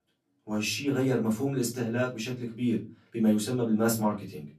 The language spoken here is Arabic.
وهالشي غير مفهوم الاستهلاك بشكل كبير بما يسمى بالماس ماركتينج